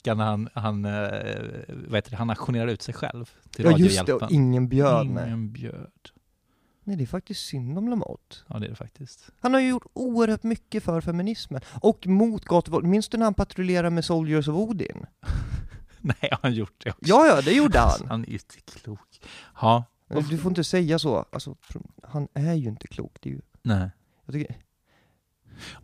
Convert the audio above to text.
när han, han, vad heter det, han ut sig själv till Radiohjälpen? Ja just radiohjälpen. det, och ingen bjöd mig. Ingen nej. bjöd. Nej, det är faktiskt synd om Lamotte. Ja, det är det faktiskt. Han har ju gjort oerhört mycket för feminismen, och mot gatuvåld. Minns du när han patrullerade med Soldiers of Odin? Nej, har han gjort det också? Ja, ja, det gjorde han. alltså, han är inte klok. Ja. Du får inte säga så. Alltså, han är ju inte klok. Det är ju... Nej. Jag tycker...